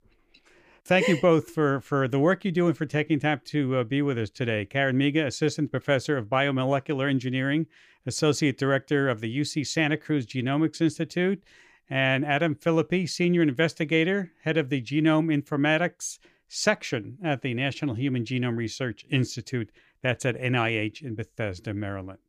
Thank you both for for the work you do and for taking time to uh, be with us today. Karen Miga, assistant professor of biomolecular engineering, associate director of the UC Santa Cruz Genomics Institute, and Adam Philippi, senior investigator, head of the genome informatics section at the National Human Genome Research Institute. That's at NIH in Bethesda, Maryland.